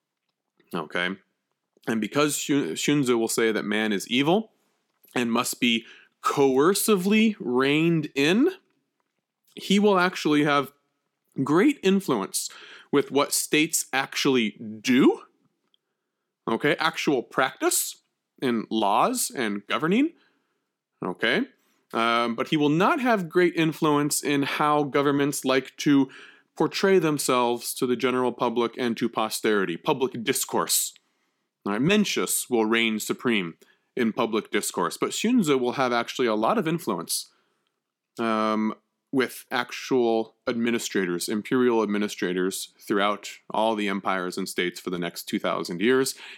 okay? And because Xunzi Shun- will say that man is evil and must be coercively reigned in, he will actually have Great influence with what states actually do, okay, actual practice in laws and governing, okay, um, but he will not have great influence in how governments like to portray themselves to the general public and to posterity, public discourse. Right? Mencius will reign supreme in public discourse, but Xunzi will have actually a lot of influence. Um, with actual administrators, imperial administrators throughout all the empires and states for the next 2,000 years.